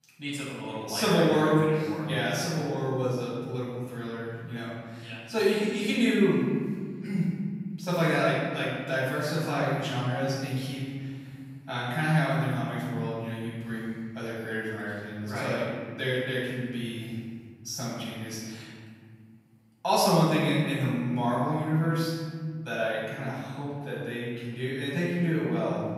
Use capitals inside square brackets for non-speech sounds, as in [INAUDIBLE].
needs something a little like Civil War, after Infinity War. Yeah, Civil War was a political thriller. You know. Yeah. So you you can do. [CLEARS THROAT] Stuff like that, like like diversify genres and keep uh, kinda of how in the comics world, you know, you bring other creators and writers in. Right. So like there there can be some changes. Also one thing in the Marvel universe that I kinda hope that they can do if they can do it well.